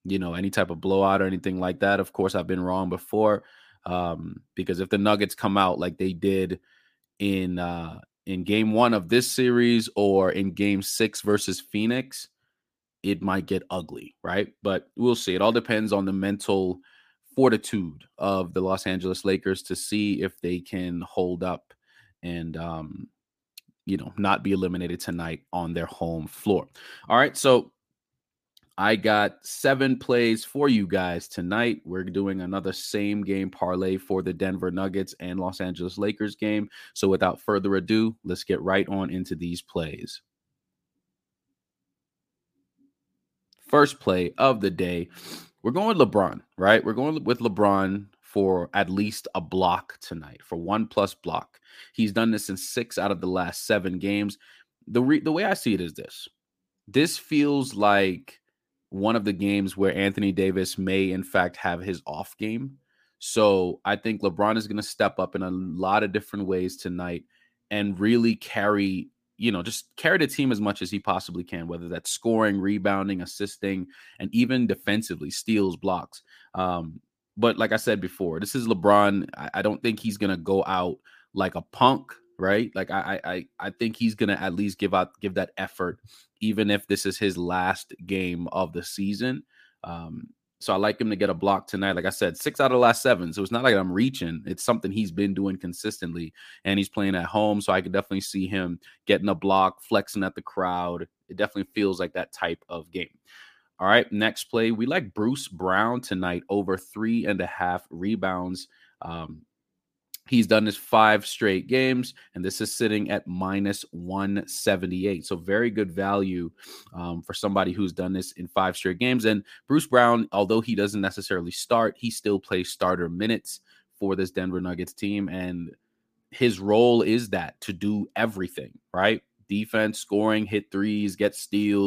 you know, any type of blowout or anything like that. Of course, I've been wrong before um because if the nuggets come out like they did in uh in game 1 of this series or in game 6 versus phoenix it might get ugly right but we'll see it all depends on the mental fortitude of the Los Angeles Lakers to see if they can hold up and um you know not be eliminated tonight on their home floor all right so I got seven plays for you guys tonight. We're doing another same game parlay for the Denver Nuggets and Los Angeles Lakers game. So, without further ado, let's get right on into these plays. First play of the day, we're going with LeBron. Right, we're going with LeBron for at least a block tonight for one plus block. He's done this in six out of the last seven games. The re- the way I see it is this: this feels like one of the games where Anthony Davis may in fact have his off game. So, I think LeBron is going to step up in a lot of different ways tonight and really carry, you know, just carry the team as much as he possibly can whether that's scoring, rebounding, assisting, and even defensively, steals, blocks. Um, but like I said before, this is LeBron. I, I don't think he's going to go out like a punk. Right. Like I I I think he's gonna at least give out give that effort, even if this is his last game of the season. Um, so I like him to get a block tonight. Like I said, six out of the last seven. So it's not like I'm reaching, it's something he's been doing consistently, and he's playing at home, so I could definitely see him getting a block, flexing at the crowd. It definitely feels like that type of game. All right, next play. We like Bruce Brown tonight over three and a half rebounds. Um He's done this five straight games, and this is sitting at minus 178. So, very good value um, for somebody who's done this in five straight games. And Bruce Brown, although he doesn't necessarily start, he still plays starter minutes for this Denver Nuggets team. And his role is that to do everything, right? Defense, scoring, hit threes, get